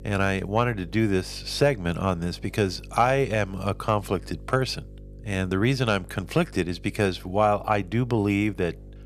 And I wanted to do this segment on this because I am a conflicted person. And the reason I'm conflicted is because while I do believe that